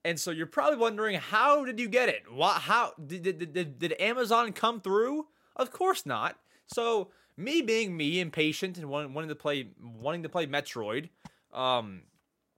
and so you're probably wondering how did you get it how did, did, did, did amazon come through of course not so me being me impatient and wanting, wanting to play wanting to play metroid um,